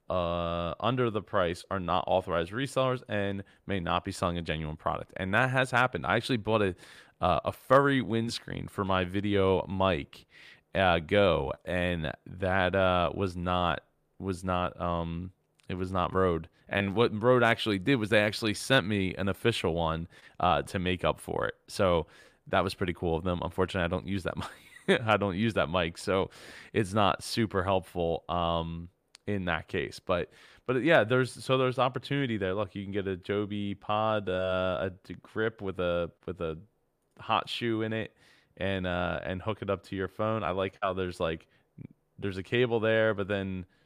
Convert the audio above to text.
Uh, under the price are not authorized resellers and may not be selling a genuine product and that has happened i actually bought a uh, a furry windscreen for my video mic uh, go and that uh, was not was not um it was not rode and what rode actually did was they actually sent me an official one uh to make up for it so that was pretty cool of them unfortunately i don't use that mic i don't use that mic so it's not super helpful um in that case but but yeah there's so there's opportunity there look you can get a joby pod uh a grip with a with a hot shoe in it and uh and hook it up to your phone i like how there's like there's a cable there but then